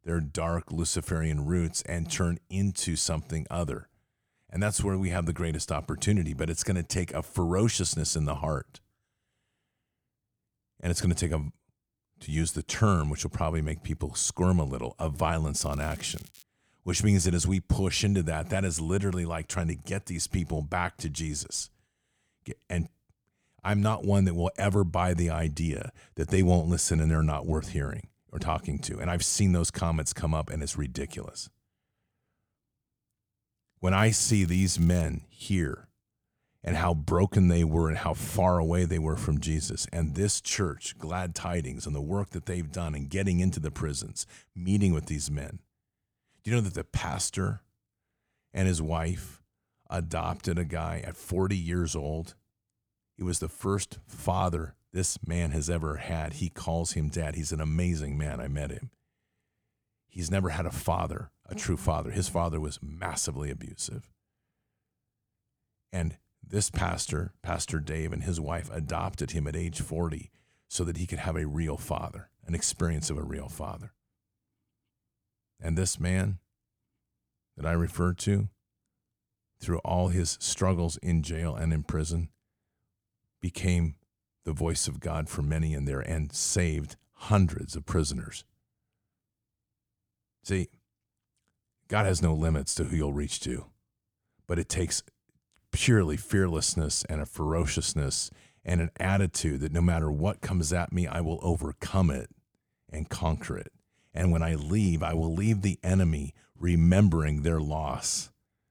their dark Luciferian roots and turn into something other. And that's where we have the greatest opportunity. But it's going to take a ferociousness in the heart. And it's going to take a, to use the term, which will probably make people squirm a little, a violence on action. Which means that as we push into that, that is literally like trying to get these people back to Jesus. And I'm not one that will ever buy the idea that they won't listen and they're not worth hearing or talking to. And I've seen those comments come up and it's ridiculous. When I see these men here, and how broken they were, and how far away they were from Jesus. And this church, glad tidings, and the work that they've done in getting into the prisons, meeting with these men. Do you know that the pastor and his wife adopted a guy at 40 years old? He was the first father this man has ever had. He calls him dad. He's an amazing man. I met him. He's never had a father, a true father. His father was massively abusive. And this pastor, Pastor Dave, and his wife adopted him at age 40 so that he could have a real father, an experience of a real father. And this man that I refer to, through all his struggles in jail and in prison, became the voice of God for many in there and saved hundreds of prisoners. See, God has no limits to who you'll reach to, but it takes. Purely fearlessness and a ferociousness and an attitude that no matter what comes at me, I will overcome it and conquer it. And when I leave, I will leave the enemy remembering their loss,